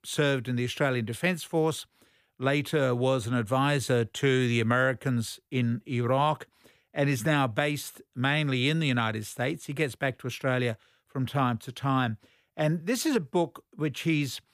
served in the Australian Defence Force, later was an advisor to the Americans in Iraq, and is now based mainly in the United States. He gets back to Australia from time to time. And this is a book which he's